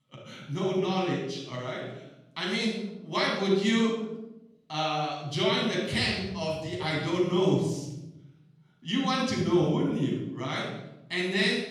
no knowledge, all right? I mean, why would you uh, join the camp of the I don't know's? You want to know, wouldn't you, right? And then